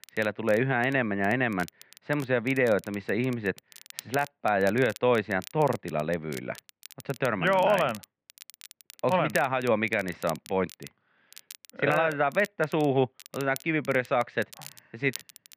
siellä tulee yhä enemmän ja enemmän semmoisia videoita, missä ihmiset släppää ja lyö toisiaan tortilla levyillä. Oletko törmä. Joo, näin? olen. Onko mitään hajua, mikä niissä on pointti? Siellä Eä... laitetaan vettä suuhu, otetaan sakset ja sitten